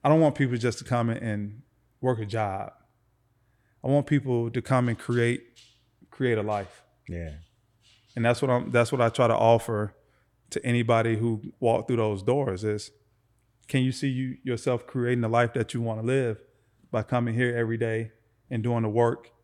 I don't want people just to come and work a job. I want people to come and create create a life. Yeah, and that's what I'm. That's what I try to offer to anybody who walked through those doors is, can you see you yourself creating the life that you want to live? By coming here every day and doing the work